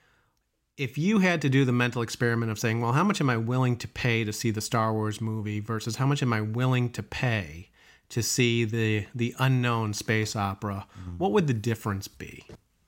If you had to do the mental experiment of saying, "Well, how much am I willing to pay to see the Star Wars movie versus how much am I willing to pay to see the the unknown space opera?" Mm. What would the difference be?